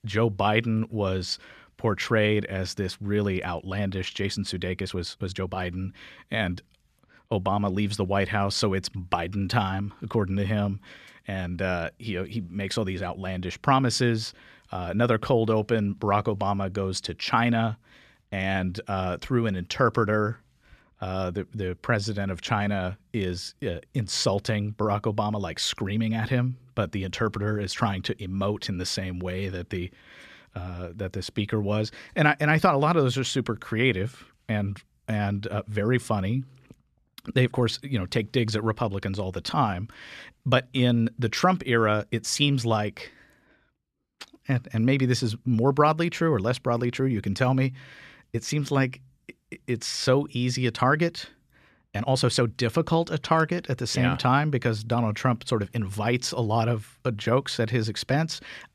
Joe Biden was. Portrayed as this really outlandish, Jason Sudeikis was was Joe Biden, and Obama leaves the White House, so it's Biden time, according to him, and uh, he he makes all these outlandish promises. Uh, another cold open: Barack Obama goes to China, and uh, through an interpreter, uh, the the president of China is uh, insulting Barack Obama, like screaming at him, but the interpreter is trying to emote in the same way that the uh, that the speaker was, and i and I thought a lot of those are super creative and and uh, very funny. They of course, you know, take digs at Republicans all the time. But in the Trump era, it seems like and, and maybe this is more broadly true or less broadly true. You can tell me it seems like it's so easy a target and also so difficult a target at the same yeah. time because Donald Trump sort of invites a lot of jokes at his expense